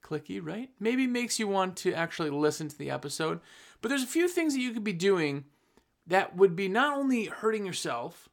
clicky, right? Maybe it makes you want to actually listen to the episode. But there's a few things that you could be doing that would be not only hurting yourself